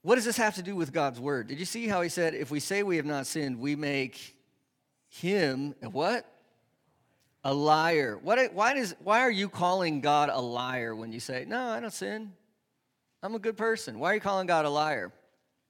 What does this have to do with God's word? Did you see how He said, "If we say we have not sinned, we make Him what a liar." What, why does, Why are you calling God a liar when you say, "No, I don't sin. I'm a good person." Why are you calling God a liar?